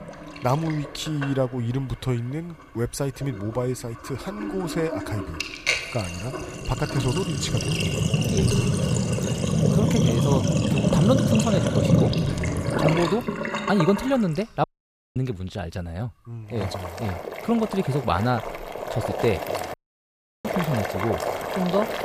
나무 위키라고 이름 붙어 있는 웹사이트 및 모바일 사이트 한 곳의 아카이브가 아니라 바깥에서도 린치가 들어가고. 예. 예. 그렇게 돼서 결국 담론도 풍성해질 것이고 네. 정보도 아니 이건 틀렸는데라고 맞는 게 뭔지 알잖아요. 음 예. 맞아요. 예. 그런 것들이 계속 많아졌을 때 음. 결국 양도 풍성해지고 음. 좀더